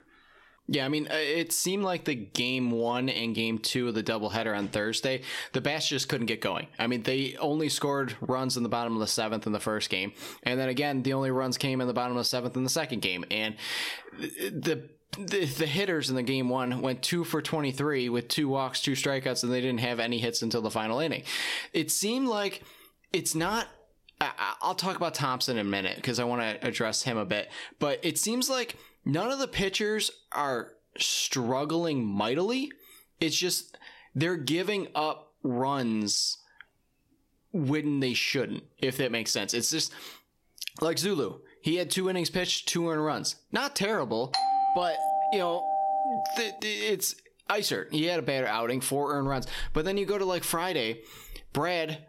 Yeah, I mean it seemed like the game 1 and game 2 of the doubleheader on Thursday the bats just couldn't get going. I mean they only scored runs in the bottom of the 7th in the first game and then again the only runs came in the bottom of the 7th in the second game and the, the the hitters in the game 1 went 2 for 23 with two walks, two strikeouts and they didn't have any hits until the final inning. It seemed like it's not I, I'll talk about Thompson in a minute cuz I want to address him a bit, but it seems like none of the pitchers are struggling mightily. It's just they're giving up runs when they shouldn't, if that makes sense. It's just like Zulu. He had two innings pitched, two earned runs. Not terrible, but you know, th- th- it's icer. He had a better outing, four earned runs. But then you go to like Friday, Brad,